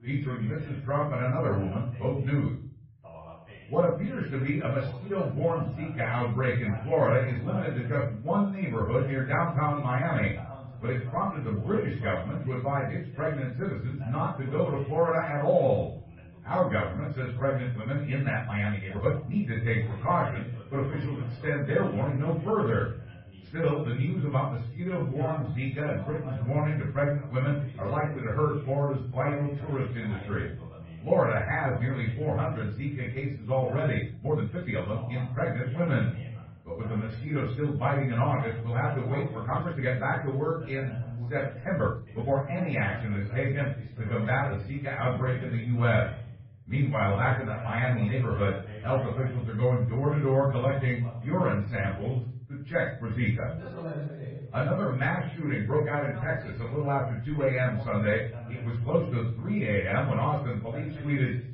featuring Mrs. Trump and another woman, both nude. What appears to be a mosquito borne Zika outbreak in Florida is limited to just one neighborhood near downtown Miami. But it's prompted the British government to advise its pregnant citizens not to go to Florida at all. Our government says pregnant women in that Miami neighborhood need to take precautions, but officials extend their warning no further. Still, the news about mosquito borne Zika and Britain's warning to pregnant women are likely to hurt Florida's vital tourist industry. Florida has nearly 400 Zika cases already, more than 50 of them in pregnant women. But with the mosquitoes still biting in August, we'll have to wait for Congress to get back to work in September before any action is taken to combat a Zika outbreak in the U.S. Meanwhile, back in that Miami neighborhood, health officials are going door-to-door collecting urine samples to check for Zika. Another mass shooting broke out in Texas at a little after 2 a.m. Sunday. It was close to 3 a.m. when Austin police tweeted,